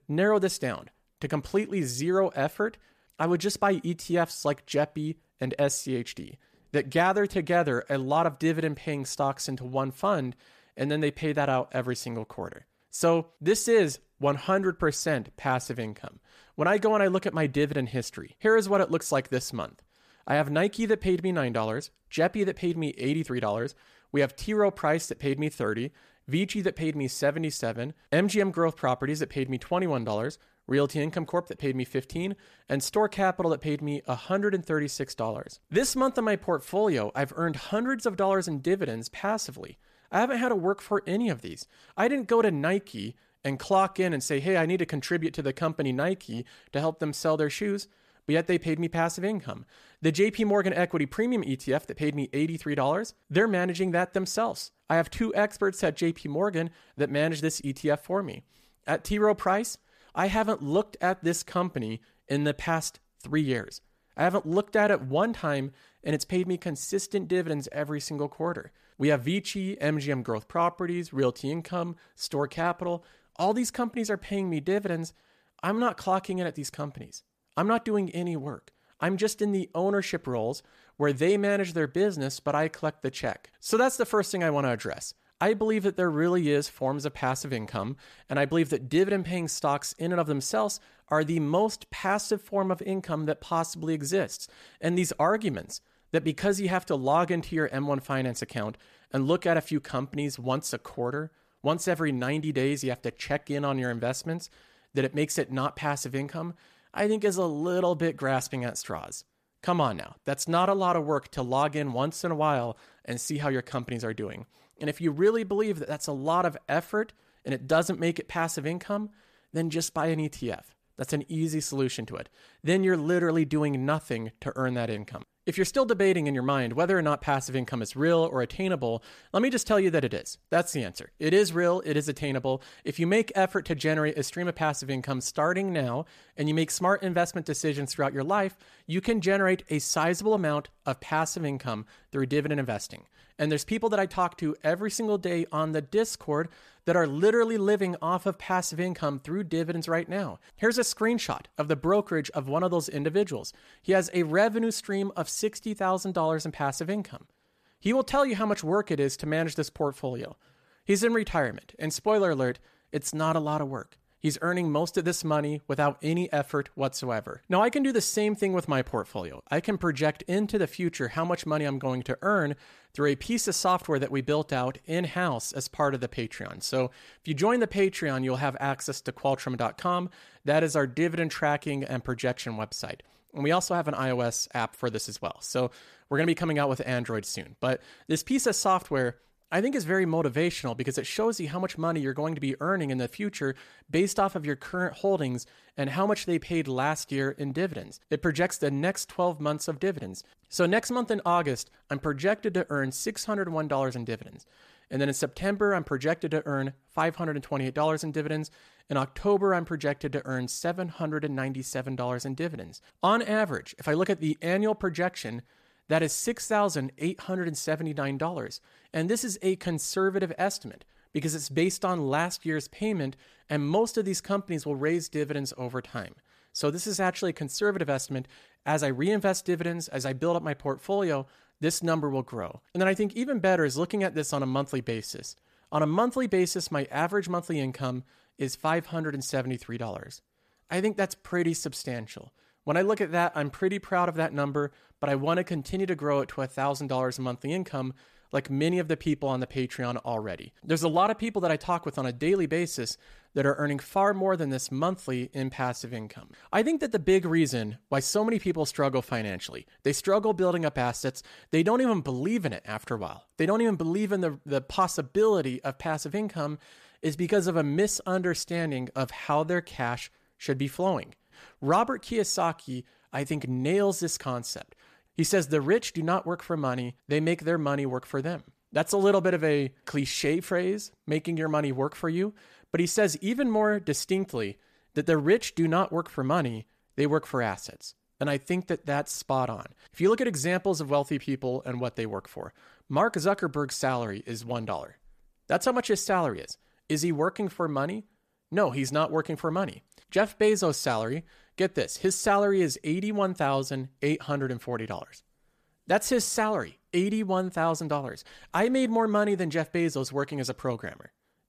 narrow this down to completely zero effort, I would just buy ETFs like JEPI and SCHD that gather together a lot of dividend paying stocks into one fund and then they pay that out every single quarter. So, this is 100% passive income. When I go and I look at my dividend history, here is what it looks like this month. I have Nike that paid me $9, Jeppy that paid me $83, we have T. Rowe Price that paid me 30, Vici that paid me 77, MGM Growth Properties that paid me $21. Realty Income Corp. that paid me $15, and Store Capital that paid me $136. This month in my portfolio, I've earned hundreds of dollars in dividends passively. I haven't had to work for any of these. I didn't go to Nike and clock in and say, hey, I need to contribute to the company Nike to help them sell their shoes, but yet they paid me passive income. The JP Morgan Equity Premium ETF that paid me $83, they're managing that themselves. I have two experts at JP Morgan that manage this ETF for me. At T Row Price, I haven't looked at this company in the past three years. I haven't looked at it one time and it's paid me consistent dividends every single quarter. We have Vici, MGM Growth Properties, Realty Income, Store Capital. All these companies are paying me dividends. I'm not clocking in at these companies. I'm not doing any work. I'm just in the ownership roles where they manage their business, but I collect the check. So that's the first thing I want to address. I believe that there really is forms of passive income. And I believe that dividend paying stocks in and of themselves are the most passive form of income that possibly exists. And these arguments that because you have to log into your M1 finance account and look at a few companies once a quarter, once every 90 days, you have to check in on your investments that it makes it not passive income. I think is a little bit grasping at straws. Come on now. That's not a lot of work to log in once in a while and see how your companies are doing. And if you really believe that that's a lot of effort and it doesn't make it passive income, then just buy an ETF. That's an easy solution to it. Then you're literally doing nothing to earn that income. If you're still debating in your mind whether or not passive income is real or attainable, let me just tell you that it is. That's the answer. It is real, it is attainable. If you make effort to generate a stream of passive income starting now and you make smart investment decisions throughout your life, you can generate a sizable amount of passive income through dividend investing. And there's people that I talk to every single day on the Discord that are literally living off of passive income through dividends right now. Here's a screenshot of the brokerage of one of those individuals. He has a revenue stream of $60,000 in passive income. He will tell you how much work it is to manage this portfolio. He's in retirement, and spoiler alert, it's not a lot of work. He's earning most of this money without any effort whatsoever. Now, I can do the same thing with my portfolio. I can project into the future how much money I'm going to earn through a piece of software that we built out in house as part of the Patreon. So, if you join the Patreon, you'll have access to Qualtrum.com. That is our dividend tracking and projection website. And we also have an iOS app for this as well. So, we're going to be coming out with Android soon. But this piece of software, I think it is very motivational because it shows you how much money you're going to be earning in the future based off of your current holdings and how much they paid last year in dividends. It projects the next 12 months of dividends. So, next month in August, I'm projected to earn $601 in dividends. And then in September, I'm projected to earn $528 in dividends. In October, I'm projected to earn $797 in dividends. On average, if I look at the annual projection, that is $6,879. And this is a conservative estimate because it's based on last year's payment, and most of these companies will raise dividends over time. So, this is actually a conservative estimate. As I reinvest dividends, as I build up my portfolio, this number will grow. And then, I think even better is looking at this on a monthly basis. On a monthly basis, my average monthly income is $573. I think that's pretty substantial. When I look at that, I'm pretty proud of that number, but I want to continue to grow it to $1,000 a monthly income like many of the people on the Patreon already. There's a lot of people that I talk with on a daily basis that are earning far more than this monthly in passive income. I think that the big reason why so many people struggle financially, they struggle building up assets, they don't even believe in it after a while, they don't even believe in the, the possibility of passive income is because of a misunderstanding of how their cash should be flowing. Robert Kiyosaki, I think, nails this concept. He says, The rich do not work for money, they make their money work for them. That's a little bit of a cliche phrase, making your money work for you. But he says even more distinctly that the rich do not work for money, they work for assets. And I think that that's spot on. If you look at examples of wealthy people and what they work for, Mark Zuckerberg's salary is $1. That's how much his salary is. Is he working for money? No, he's not working for money. Jeff Bezos' salary, get this, his salary is $81,840. That's his salary, $81,000. I made more money than Jeff Bezos working as a programmer.